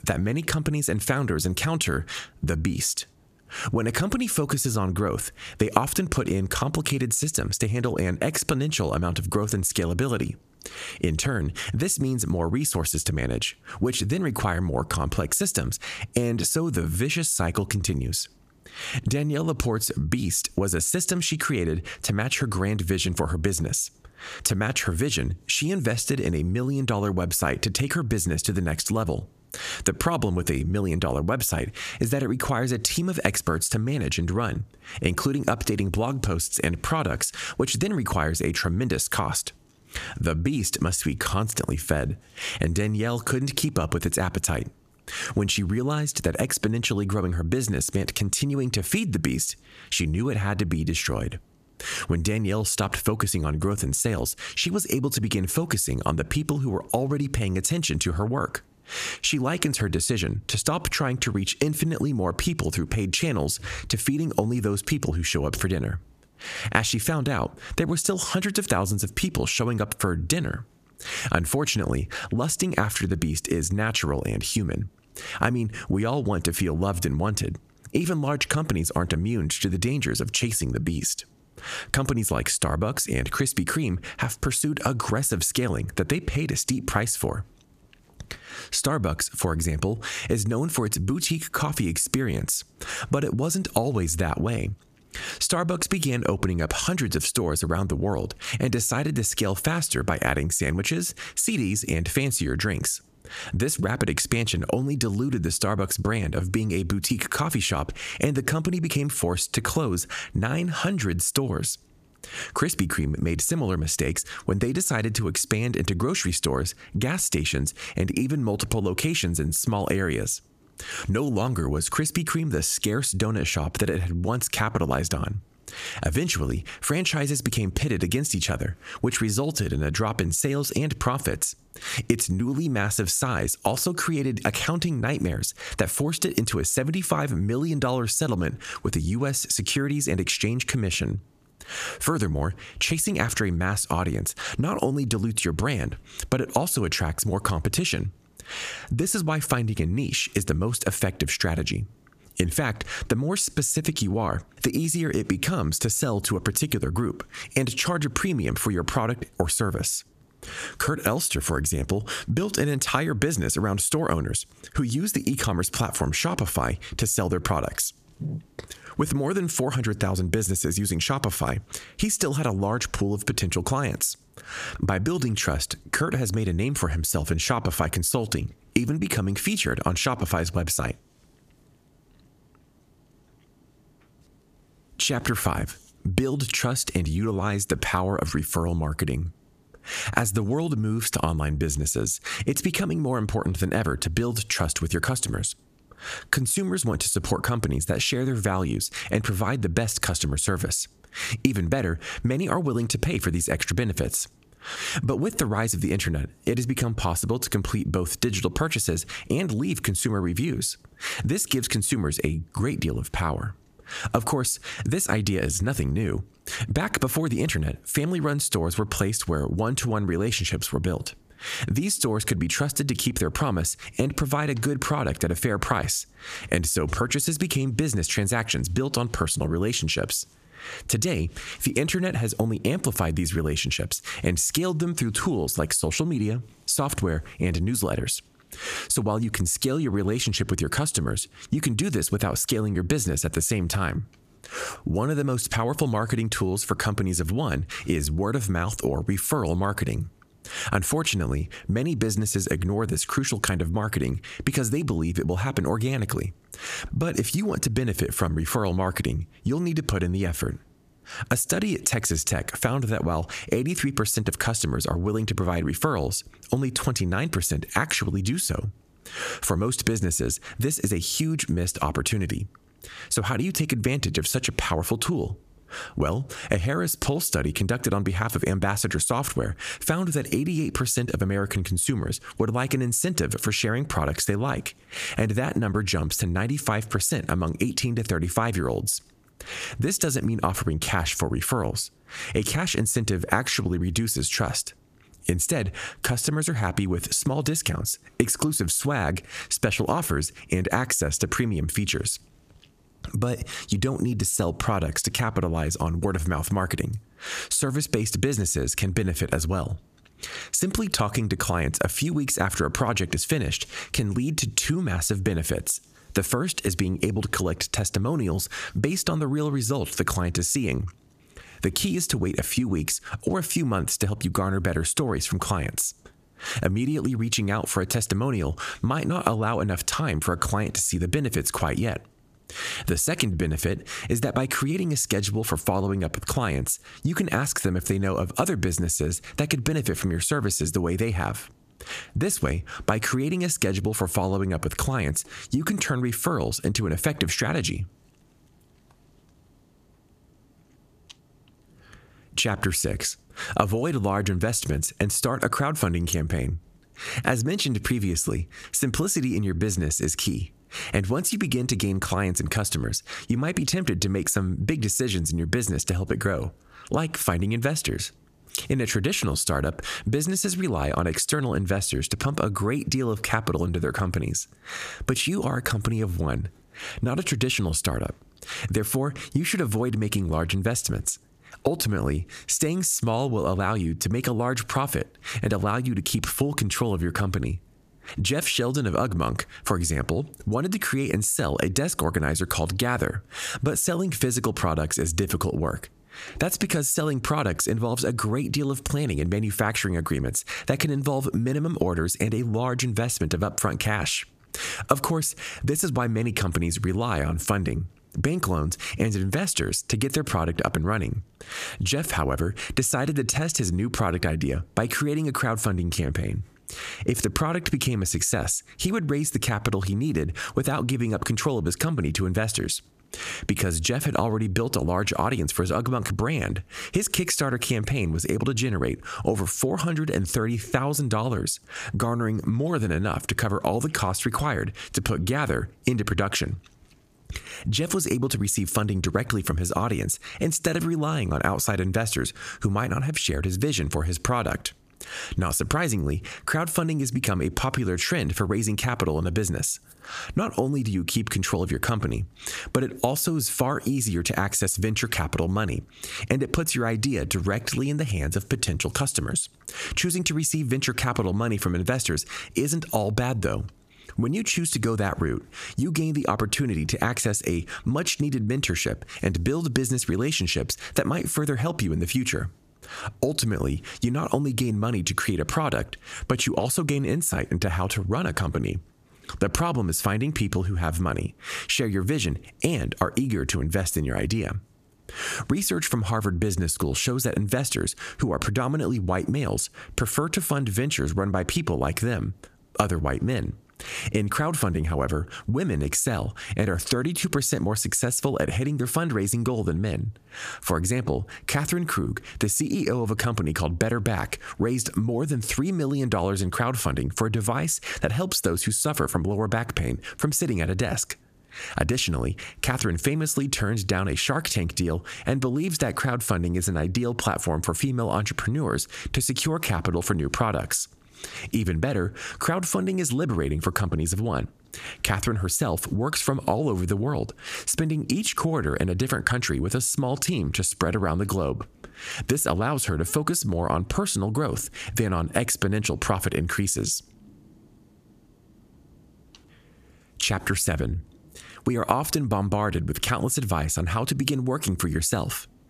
that many companies and founders encounter the beast. When a company focuses on growth, they often put in complicated systems to handle an exponential amount of growth and scalability. In turn, this means more resources to manage, which then require more complex systems, and so the vicious cycle continues. Danielle Laporte's Beast was a system she created to match her grand vision for her business. To match her vision, she invested in a million dollar website to take her business to the next level. The problem with a million dollar website is that it requires a team of experts to manage and run, including updating blog posts and products, which then requires a tremendous cost. The beast must be constantly fed, and Danielle couldn't keep up with its appetite. When she realized that exponentially growing her business meant continuing to feed the beast, she knew it had to be destroyed. When Danielle stopped focusing on growth and sales, she was able to begin focusing on the people who were already paying attention to her work. She likens her decision to stop trying to reach infinitely more people through paid channels to feeding only those people who show up for dinner. As she found out, there were still hundreds of thousands of people showing up for dinner. Unfortunately, lusting after the beast is natural and human. I mean, we all want to feel loved and wanted. Even large companies aren't immune to the dangers of chasing the beast. Companies like Starbucks and Krispy Kreme have pursued aggressive scaling that they paid a steep price for. Starbucks, for example, is known for its boutique coffee experience. But it wasn't always that way. Starbucks began opening up hundreds of stores around the world and decided to scale faster by adding sandwiches, CDs, and fancier drinks. This rapid expansion only diluted the Starbucks brand of being a boutique coffee shop, and the company became forced to close 900 stores. Krispy Kreme made similar mistakes when they decided to expand into grocery stores, gas stations, and even multiple locations in small areas. No longer was Krispy Kreme the scarce donut shop that it had once capitalized on. Eventually, franchises became pitted against each other, which resulted in a drop in sales and profits. Its newly massive size also created accounting nightmares that forced it into a $75 million settlement with the U.S. Securities and Exchange Commission. Furthermore, chasing after a mass audience not only dilutes your brand, but it also attracts more competition. This is why finding a niche is the most effective strategy. In fact, the more specific you are, the easier it becomes to sell to a particular group and charge a premium for your product or service. Kurt Elster, for example, built an entire business around store owners who use the e commerce platform Shopify to sell their products. With more than 400,000 businesses using Shopify, he still had a large pool of potential clients. By building trust, Kurt has made a name for himself in Shopify consulting, even becoming featured on Shopify's website. Chapter 5 Build Trust and Utilize the Power of Referral Marketing. As the world moves to online businesses, it's becoming more important than ever to build trust with your customers. Consumers want to support companies that share their values and provide the best customer service. Even better, many are willing to pay for these extra benefits. But with the rise of the internet, it has become possible to complete both digital purchases and leave consumer reviews. This gives consumers a great deal of power. Of course, this idea is nothing new. Back before the internet, family run stores were placed where one to one relationships were built. These stores could be trusted to keep their promise and provide a good product at a fair price. And so purchases became business transactions built on personal relationships. Today, the internet has only amplified these relationships and scaled them through tools like social media, software, and newsletters. So while you can scale your relationship with your customers, you can do this without scaling your business at the same time. One of the most powerful marketing tools for companies of one is word of mouth or referral marketing. Unfortunately, many businesses ignore this crucial kind of marketing because they believe it will happen organically. But if you want to benefit from referral marketing, you'll need to put in the effort. A study at Texas Tech found that while 83% of customers are willing to provide referrals, only 29% actually do so. For most businesses, this is a huge missed opportunity. So, how do you take advantage of such a powerful tool? Well, a Harris Poll study conducted on behalf of Ambassador Software found that 88% of American consumers would like an incentive for sharing products they like, and that number jumps to 95% among 18 to 35 year olds. This doesn't mean offering cash for referrals. A cash incentive actually reduces trust. Instead, customers are happy with small discounts, exclusive swag, special offers, and access to premium features. But you don't need to sell products to capitalize on word of mouth marketing. Service based businesses can benefit as well. Simply talking to clients a few weeks after a project is finished can lead to two massive benefits. The first is being able to collect testimonials based on the real results the client is seeing. The key is to wait a few weeks or a few months to help you garner better stories from clients. Immediately reaching out for a testimonial might not allow enough time for a client to see the benefits quite yet. The second benefit is that by creating a schedule for following up with clients, you can ask them if they know of other businesses that could benefit from your services the way they have. This way, by creating a schedule for following up with clients, you can turn referrals into an effective strategy. Chapter 6 Avoid large investments and start a crowdfunding campaign. As mentioned previously, simplicity in your business is key. And once you begin to gain clients and customers, you might be tempted to make some big decisions in your business to help it grow, like finding investors. In a traditional startup, businesses rely on external investors to pump a great deal of capital into their companies. But you are a company of one, not a traditional startup. Therefore, you should avoid making large investments. Ultimately, staying small will allow you to make a large profit and allow you to keep full control of your company. Jeff Sheldon of Ugmunk, for example, wanted to create and sell a desk organizer called Gather, but selling physical products is difficult work. That's because selling products involves a great deal of planning and manufacturing agreements that can involve minimum orders and a large investment of upfront cash. Of course, this is why many companies rely on funding, bank loans, and investors to get their product up and running. Jeff, however, decided to test his new product idea by creating a crowdfunding campaign. If the product became a success, he would raise the capital he needed without giving up control of his company to investors. Because Jeff had already built a large audience for his Uggmunk brand, his Kickstarter campaign was able to generate over $430,000, garnering more than enough to cover all the costs required to put Gather into production. Jeff was able to receive funding directly from his audience instead of relying on outside investors who might not have shared his vision for his product. Not surprisingly, crowdfunding has become a popular trend for raising capital in a business. Not only do you keep control of your company, but it also is far easier to access venture capital money, and it puts your idea directly in the hands of potential customers. Choosing to receive venture capital money from investors isn't all bad, though. When you choose to go that route, you gain the opportunity to access a much needed mentorship and build business relationships that might further help you in the future. Ultimately, you not only gain money to create a product, but you also gain insight into how to run a company. The problem is finding people who have money, share your vision, and are eager to invest in your idea. Research from Harvard Business School shows that investors, who are predominantly white males, prefer to fund ventures run by people like them, other white men. In crowdfunding, however, women excel and are 32% more successful at hitting their fundraising goal than men. For example, Catherine Krug, the CEO of a company called Better Back, raised more than $3 million in crowdfunding for a device that helps those who suffer from lower back pain from sitting at a desk. Additionally, Catherine famously turned down a Shark Tank deal and believes that crowdfunding is an ideal platform for female entrepreneurs to secure capital for new products. Even better, crowdfunding is liberating for companies of one. Catherine herself works from all over the world, spending each quarter in a different country with a small team to spread around the globe. This allows her to focus more on personal growth than on exponential profit increases. Chapter 7 We are often bombarded with countless advice on how to begin working for yourself.